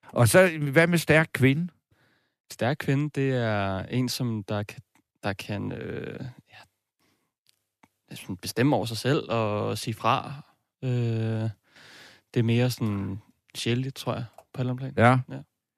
Og så hvad med stærk kvinde? Stærk kvinde det er en som der kan, der kan øh, ja, bestemme over sig selv og, og sige fra. Øh, det er mere sådan sjældent, tror jeg, på alle ja. ja.